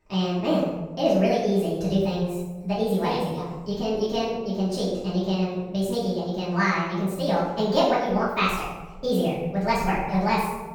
and man it is really easy to do things the easy way. Yeah, easy. yeah you can you can you can cheat and you can be sneaky and you can lie and you can steal and get what you want faster easier with less work yep. with less